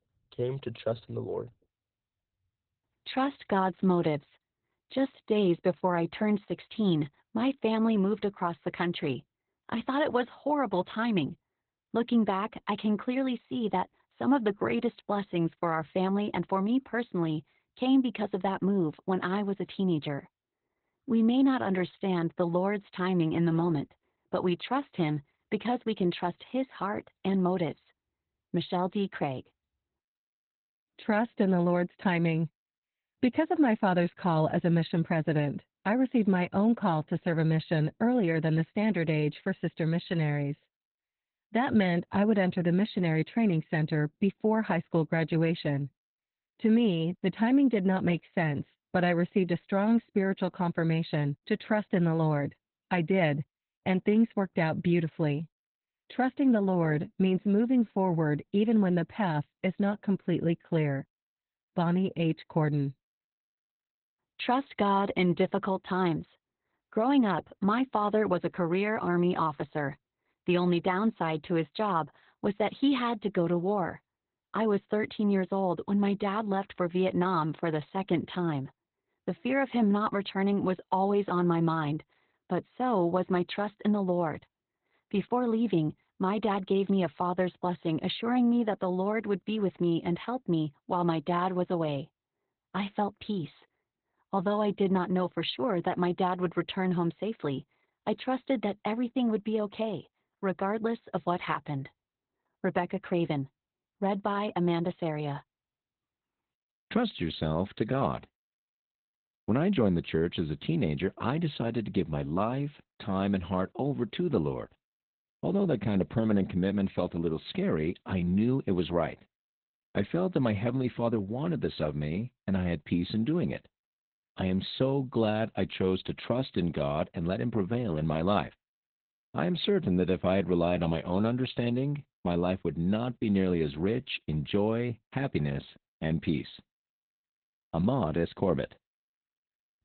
came to trust in the Lord. Trust God's motives. Just days before I turned 16, my family moved across the country. I thought it was horrible timing. Looking back, I can clearly see that some of the greatest blessings for our family and for me personally came because of that move when I was a teenager. We may not understand the Lord's timing in the moment, but we trust Him because we can trust His heart and motives. Michelle D. Craig. Trust in the Lord's Timing. Because of my father's call as a mission president, I received my own call to serve a mission earlier than the standard age for sister missionaries. That meant I would enter the missionary training center before high school graduation. To me, the timing did not make sense, but I received a strong spiritual confirmation to trust in the Lord. I did, and things worked out beautifully. Trusting the Lord means moving forward even when the path is not completely clear. Bonnie H. Corden Trust God in Difficult Times Growing up, my father was a career army officer. The only downside to his job was that he had to go to war. I was 13 years old when my dad left for Vietnam for the second time. The fear of him not returning was always on my mind, but so was my trust in the Lord. Before leaving, my dad gave me a father's blessing, assuring me that the Lord would be with me and help me while my dad was away. I felt peace. Although I did not know for sure that my dad would return home safely, I trusted that everything would be okay regardless of what happened rebecca craven read by amanda saria. trust yourself to god when i joined the church as a teenager i decided to give my life time and heart over to the lord although that kind of permanent commitment felt a little scary i knew it was right i felt that my heavenly father wanted this of me and i had peace in doing it i am so glad i chose to trust in god and let him prevail in my life i am certain that if i had relied on my own understanding my life would not be nearly as rich in joy happiness and peace ahmad s corbett.